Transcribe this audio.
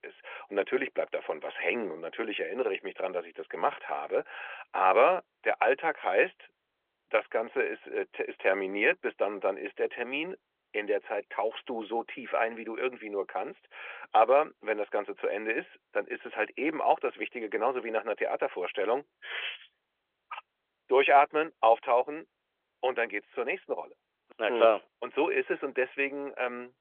ist. Und natürlich bleibt davon was hängen. Und natürlich erinnere ich mich daran, dass ich das gemacht habe. Aber der Alltag heißt, das Ganze ist, äh, t- ist terminiert, bis dann, dann ist der Termin. In der Zeit tauchst du so tief ein, wie du irgendwie nur kannst. Aber wenn das Ganze zu Ende ist, dann ist es halt eben auch das Wichtige, genauso wie nach einer Theatervorstellung. Durchatmen, auftauchen. Und dann geht es zur nächsten Rolle. Na klar. Und so ist es. Und deswegen